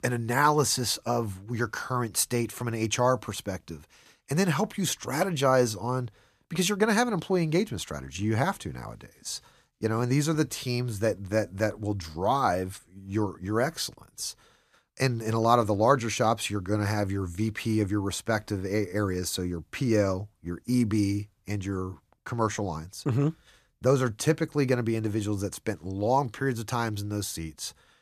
an analysis of your current state from an HR perspective, and then help you strategize on because you're going to have an employee engagement strategy. You have to nowadays. You know, and these are the teams that that that will drive your your excellence. And in a lot of the larger shops, you're going to have your VP of your respective a- areas, so your PO, your EB, and your commercial lines. Mm-hmm. Those are typically going to be individuals that spent long periods of time in those seats,